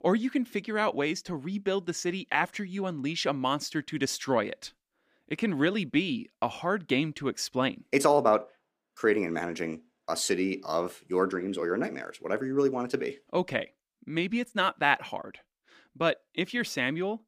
or you can figure out ways to rebuild the city after you unleash a monster to destroy it. It can really be a hard game to explain. It's all about creating and managing. City of your dreams or your nightmares, whatever you really want it to be. Okay, maybe it's not that hard, but if you're Samuel,